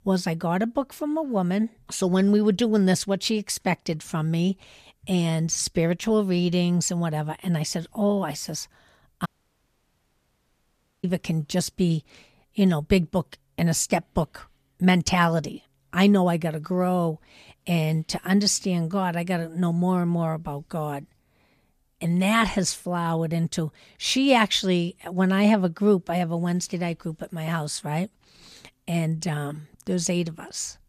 was I got a book from a woman. So when we were doing this, what she expected from me and spiritual readings and whatever. And I said, Oh, I says, believe it can just be, you know, big book and a step book mentality. I know I got to grow and to understand God, I got to know more and more about God. And that has flowered into, she actually, when I have a group, I have a Wednesday night group at my house, right? And um, there's eight of us.